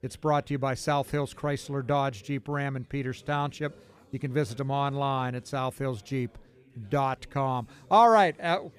it's brought to you by south hills chrysler dodge jeep ram in peters township you can visit them online at southhillsjeep.com all right uh,